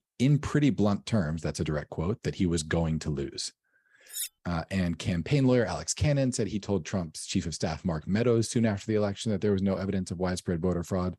in pretty blunt terms—that's a direct quote—that he was going to lose. Uh, and campaign lawyer alex cannon said he told trump's chief of staff mark meadows soon after the election that there was no evidence of widespread voter fraud